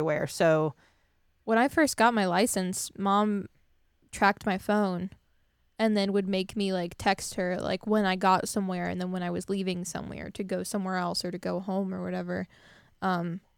So when I first got my license, mom tracked my phone. And then would make me like text her like when I got somewhere and then when I was leaving somewhere to go somewhere else or to go home or whatever. Um